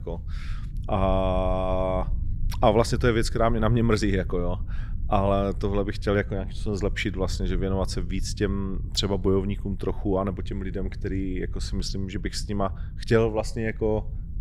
A, a, vlastně to je věc, která mě na mě mrzí. Jako, jo. Ale tohle bych chtěl jako nějakým zlepšit, vlastně, že věnovat se víc těm třeba bojovníkům trochu, anebo těm lidem, který jako si myslím, že bych s nima chtěl vlastně jako